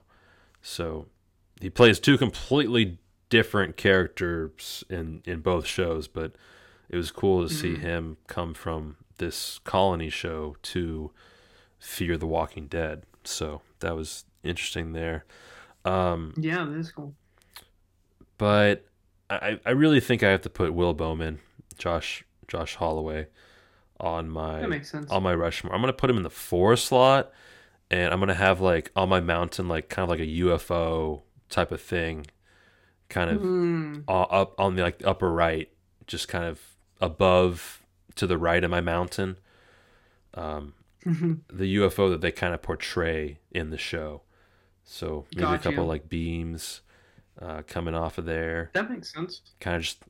so. He plays two completely different characters in, in both shows, but it was cool to see mm-hmm. him come from this colony show to Fear the Walking Dead, so that was interesting there. Um, yeah, that is cool. But I I really think I have to put Will Bowman, Josh Josh Holloway, on my makes sense. on my Rushmore. I'm gonna put him in the four slot, and I'm gonna have like on my mountain like kind of like a UFO. Type of thing, kind of mm. up on the like upper right, just kind of above to the right of my mountain, um, mm-hmm. the UFO that they kind of portray in the show. So maybe gotcha. a couple of, like beams uh, coming off of there. That makes sense. Kind of just